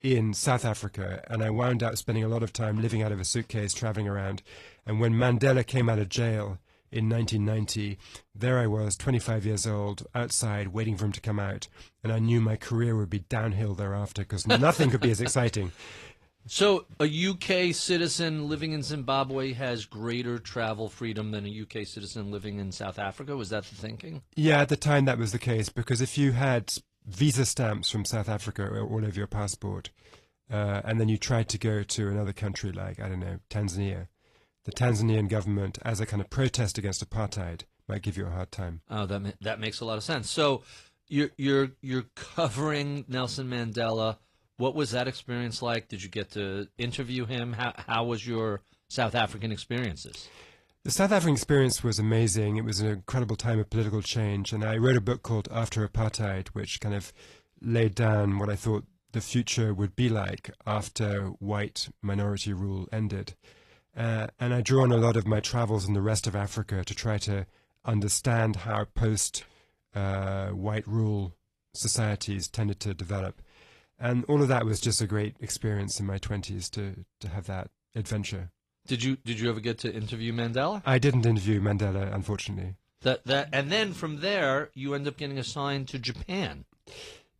In South Africa, and I wound up spending a lot of time living out of a suitcase traveling around. And when Mandela came out of jail in 1990, there I was, 25 years old, outside, waiting for him to come out. And I knew my career would be downhill thereafter because nothing could be as exciting. So, a UK citizen living in Zimbabwe has greater travel freedom than a UK citizen living in South Africa? Was that the thinking? Yeah, at the time that was the case because if you had. Visa stamps from South Africa all over your passport uh, and then you tried to go to another country like I don't know Tanzania the Tanzanian government as a kind of protest against apartheid might give you a hard time oh that ma- that makes a lot of sense so you' you're you're covering Nelson Mandela what was that experience like did you get to interview him how, how was your South African experiences? The South African experience was amazing. It was an incredible time of political change. And I wrote a book called After Apartheid, which kind of laid down what I thought the future would be like after white minority rule ended. Uh, and I drew on a lot of my travels in the rest of Africa to try to understand how post uh, white rule societies tended to develop. And all of that was just a great experience in my 20s to, to have that adventure. Did you did you ever get to interview Mandela? I didn't interview Mandela, unfortunately. That that and then from there you end up getting assigned to Japan.